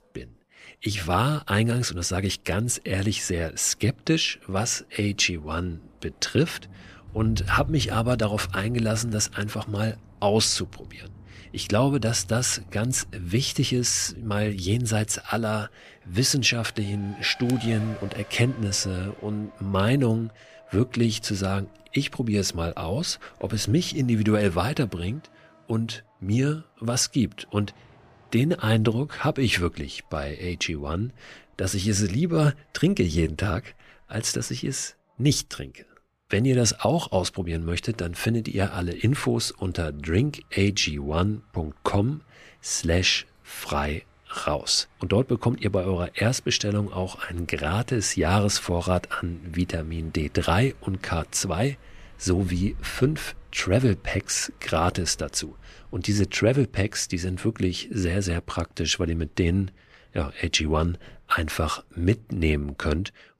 bin. Ich war eingangs und das sage ich ganz ehrlich sehr skeptisch, was AG1 betrifft. Und habe mich aber darauf eingelassen, das einfach mal auszuprobieren. Ich glaube, dass das ganz wichtig ist, mal jenseits aller wissenschaftlichen Studien und Erkenntnisse und Meinung wirklich zu sagen, ich probiere es mal aus, ob es mich individuell weiterbringt und mir was gibt. Und den Eindruck habe ich wirklich bei AG1, dass ich es lieber trinke jeden Tag, als dass ich es nicht trinke. Wenn ihr das auch ausprobieren möchtet, dann findet ihr alle Infos unter drinkag1.com frei raus. Und dort bekommt ihr bei eurer Erstbestellung auch einen gratis Jahresvorrat an Vitamin D3 und K2 sowie fünf Travel Packs gratis dazu. Und diese Travel Packs, die sind wirklich sehr, sehr praktisch, weil ihr mit denen ja, AG1 einfach mitnehmen könnt